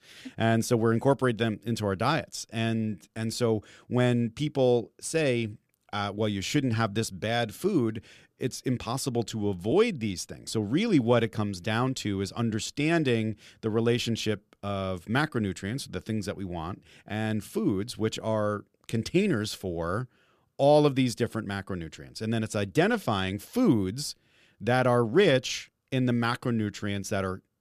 And so we're incorporate them into our diets. And and so when people say. Uh, well, you shouldn't have this bad food. It's impossible to avoid these things. So, really, what it comes down to is understanding the relationship of macronutrients—the things that we want—and foods, which are containers for all of these different macronutrients. And then it's identifying foods that are rich in the macronutrients that are